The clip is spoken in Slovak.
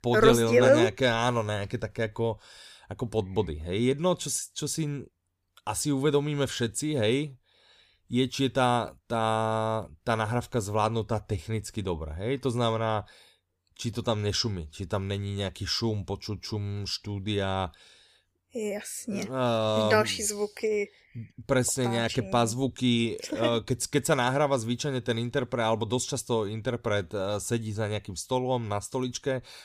Rozdielil. na nejaké, áno, nejaké také ako ako podbody. Hej. Jedno, čo, čo, si asi uvedomíme všetci, hej, je, či je tá, tá, tá, nahrávka zvládnutá technicky dobrá. Hej. To znamená, či to tam nešumí, či tam není nejaký šum, počuť šum, štúdia. Jasne, Ďalší ehm, zvuky. Presne, opačený. nejaké pazvuky. Keď, keď, sa nahráva zvyčajne ten interpret, alebo dosť často interpret sedí za nejakým stolom na stoličke,